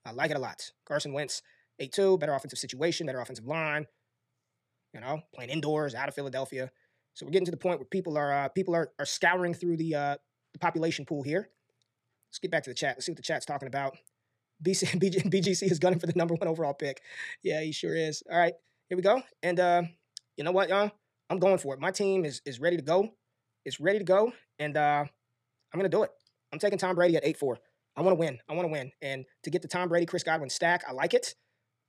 I like it a lot. Carson Wentz. Eight two, better offensive situation, better offensive line. You know, playing indoors, out of Philadelphia. So we're getting to the point where people are uh, people are are scouring through the uh, the population pool here. Let's get back to the chat. Let's see what the chat's talking about. Bc Bg Bgc is gunning for the number one overall pick. Yeah, he sure is. All right, here we go. And. Uh, you know what, y'all? I'm going for it. My team is is ready to go. It's ready to go. And uh I'm gonna do it. I'm taking Tom Brady at 8-4. I want to win. I want to win. And to get the Tom Brady, Chris Godwin stack, I like it.